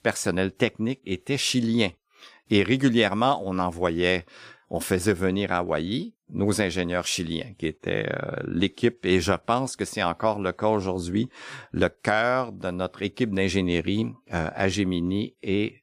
personnel technique étaient Chiliens. Et régulièrement, on envoyait, on faisait venir à Hawaii nos ingénieurs chiliens qui étaient euh, l'équipe. Et je pense que c'est encore le cas aujourd'hui. Le cœur de notre équipe d'ingénierie euh, à Gemini est